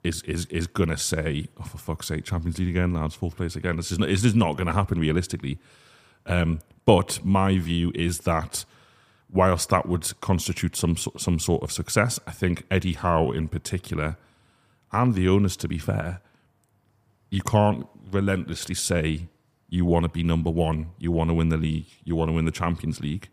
Is, is is gonna say oh, for fuck's sake? Champions League again? Lads, fourth place again? This is not, not going to happen realistically. Um, but my view is that whilst that would constitute some some sort of success, I think Eddie Howe in particular and the owners, to be fair, you can't relentlessly say you want to be number one, you want to win the league, you want to win the Champions League.